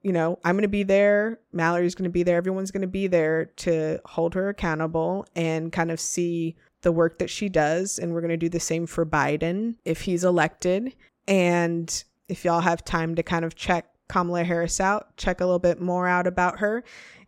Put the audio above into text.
you know, I'm going to be there. Mallory's going to be there. Everyone's going to be there to hold her accountable and kind of see the work that she does. And we're going to do the same for Biden if he's elected. And if y'all have time to kind of check Kamala Harris out, check a little bit more out about her.